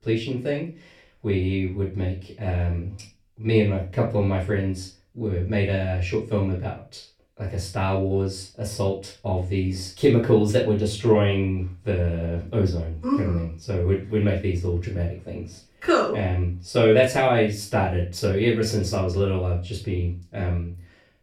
thing we would make um, me and a couple of my friends were made a short film about like a Star Wars assault of these chemicals that were destroying the ozone mm-hmm. kind of thing. So we'd, we'd make these little dramatic things. Cool. Um. So that's how I started. So ever since I was little, I've just been um,